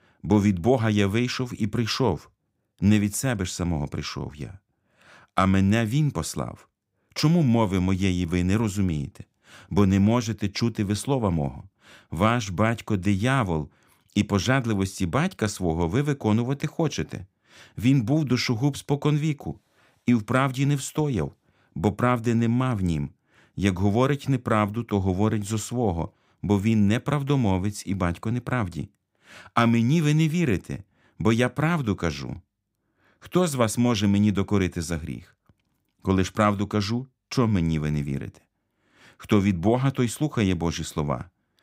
бо від Бога я вийшов і прийшов, не від себе ж самого прийшов я. А мене він послав. Чому мови моєї ви не розумієте, бо не можете чути ви слова мого. Ваш батько диявол, і пожадливості батька свого ви виконувати хочете. Він був душогуб споконвіку, і вправді не встояв, бо правди нема в нім. Як говорить неправду, то говорить зо свого, бо він не правдомовець і батько неправді. А мені ви не вірите, бо я правду кажу. Хто з вас може мені докорити за гріх, коли ж правду кажу, що мені ви не вірите? Хто від Бога, той слухає Божі Слова.